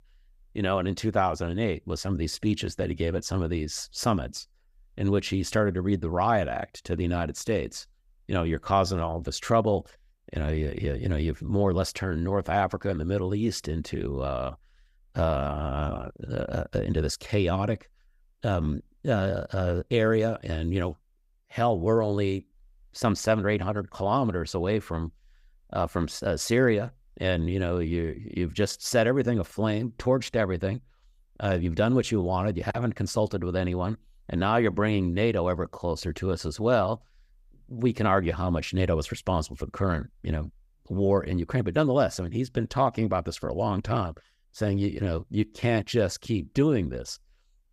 you know, and in 2008 with some of these speeches that he gave at some of these summits in which he started to read the Riot Act to the United States. You know, you're causing all this trouble. You know you, you, you know you've more or less turned North Africa and the Middle East into uh, uh, uh, into this chaotic um, uh, uh, area and you know hell we're only some seven or eight hundred kilometers away from uh, from uh, Syria and you know you you've just set everything aflame, torched everything. Uh, you've done what you wanted, you haven't consulted with anyone and now you're bringing NATO ever closer to us as well. We can argue how much NATO was responsible for the current, you know, war in Ukraine. But nonetheless, I mean, he's been talking about this for a long time, saying you, you know you can't just keep doing this.